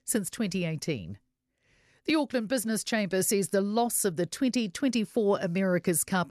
The Auckland Business Chamber says the loss of the 2024 America's Cup